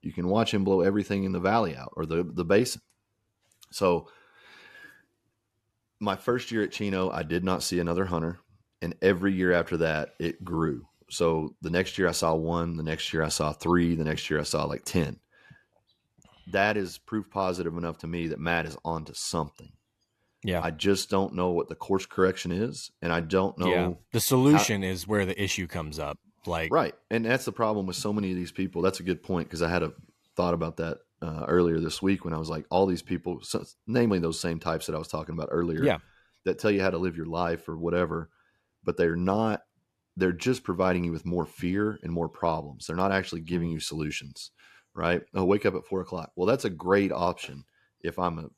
You can watch him blow everything in the valley out, or the the basin. So, my first year at Chino, I did not see another hunter, and every year after that, it grew. So the next year, I saw one. The next year, I saw three. The next year, I saw like ten. That is proof positive enough to me that Matt is onto something. Yeah, I just don't know what the course correction is, and I don't know yeah. the solution how- is where the issue comes up like right and that's the problem with so many of these people that's a good point because i had a thought about that uh, earlier this week when i was like all these people so, namely those same types that i was talking about earlier yeah. that tell you how to live your life or whatever but they're not they're just providing you with more fear and more problems they're not actually giving you solutions right oh wake up at four o'clock well that's a great option if i'm a,